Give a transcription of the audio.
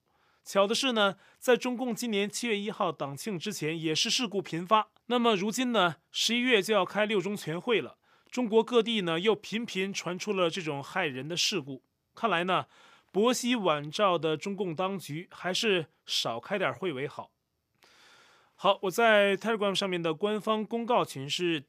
。巧的是呢，在中共今年七月一号党庆之前，也是事故频发。那么如今呢，十一月就要开六中全会了，中国各地呢又频频传出了这种害人的事故。看来呢，薄熙晚照的中共当局还是少开点会为好。好，我在 Telegram 上面的官方公告群是